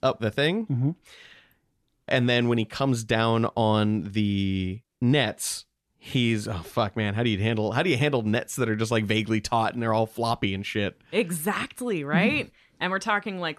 up the thing mm-hmm. and then when he comes down on the nets he's Oh, fuck man how do you handle how do you handle nets that are just like vaguely taut and they're all floppy and shit exactly right mm-hmm. and we're talking